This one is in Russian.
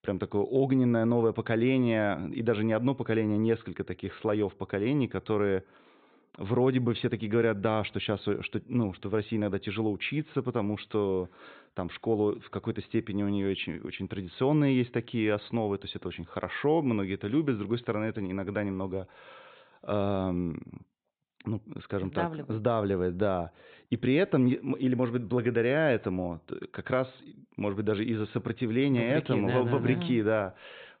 прям такое огненное новое поколение и даже не одно поколение, а несколько таких слоев поколений, которые. Вроде бы все таки говорят да, что сейчас что, ну что в России надо тяжело учиться, потому что там школу в какой-то степени у нее очень очень традиционные есть такие основы, то есть это очень хорошо, многие это любят. С другой стороны, это иногда немного, эм, ну, скажем сдавливает. так, сдавливает, да. И при этом или может быть благодаря этому как раз, может быть даже из-за сопротивления вопреки, этому да, в, вопреки, да, да. да,